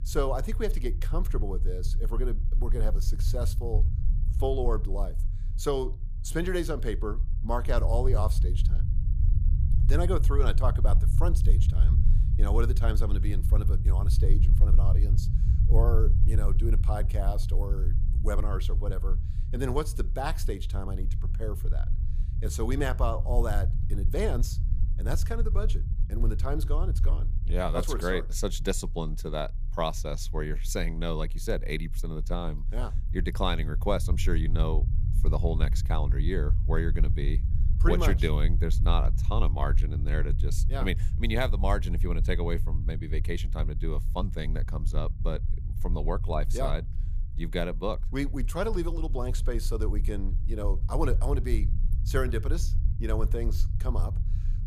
So I think we have to get comfortable with this if we're gonna we're gonna have a successful, full orbed life. So spend your days on paper, mark out all the offstage time. Then I go through and I talk about the front stage time, you know, what are the times I'm going to be in front of a, you know, on a stage in front of an audience or, you know, doing a podcast or webinars or whatever. And then what's the backstage time I need to prepare for that. And so we map out all that in advance, and that's kind of the budget. And when the time's gone, it's gone. Yeah, that's, that's great. Such discipline to that process where you're saying no like you said 80% of the time. Yeah. You're declining requests. I'm sure you know for the whole next calendar year where you're going to be. Pretty what much. you're doing there's not a ton of margin in there to just yeah. i mean i mean you have the margin if you want to take away from maybe vacation time to do a fun thing that comes up but from the work life yeah. side you've got it booked we we try to leave a little blank space so that we can you know i want to i want to be serendipitous you know when things come up